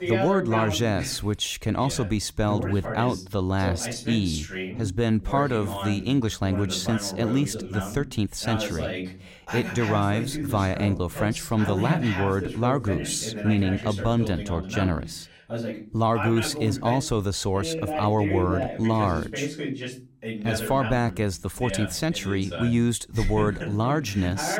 The word largesse, which can also be spelled without the last e, has been part of the English language since at least the 13th century it derives, via anglo french, from the latin word _largus_, meaning abundant or generous. _largus_ is also the source of our word _large_. as far back as the fourteenth century we used the word _largeness_